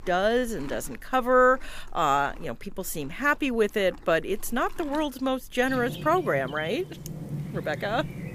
does and doesn't cover. Uh, you know, people seem happy with it, but it's not the world's most generous program, right, Rebecca?